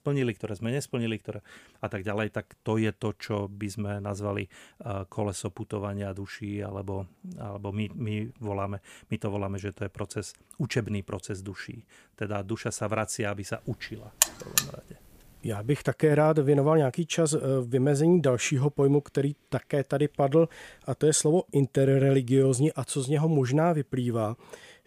ktoré sme nesplnili ktoré... a tak ďalej, tak to je to, čo by sme nazvali koleso putovania duší alebo, alebo my, my, voláme, my to voláme, že to je proces, učebný proces duší. Teda duša sa vracia, aby sa učila v prvom rade. Já ja bych také rád věnoval nějaký čas vymezení dalšího pojmu, který také tady padl, a to je slovo interreligiozní a co z něho možná vyplývá.